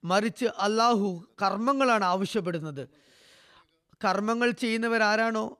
മറിച്ച് അള്ളാഹു കർമ്മങ്ങളാണ് ആവശ്യപ്പെടുന്നത് കർമ്മങ്ങൾ ചെയ്യുന്നവരാരാണോ